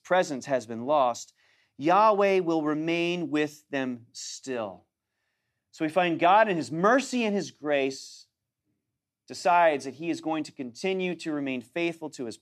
presence has been lost. Yahweh will remain with them still. So we find God in his mercy and his grace decides that he is going to continue to remain faithful to his